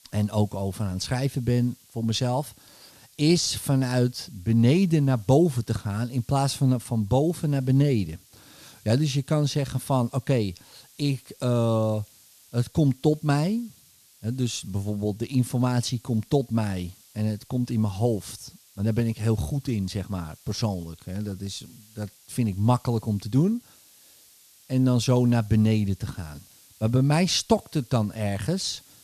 en ook over aan het schrijven ben voor mezelf... is vanuit beneden naar boven te gaan... in plaats van van boven naar beneden. Ja, dus je kan zeggen van... oké, okay, uh, het komt tot mij. Dus bijvoorbeeld de informatie komt tot mij... en het komt in mijn hoofd. Maar daar ben ik heel goed in, zeg maar, persoonlijk. Dat, is, dat vind ik makkelijk om te doen. En dan zo naar beneden te gaan. Maar bij mij stokt het dan ergens...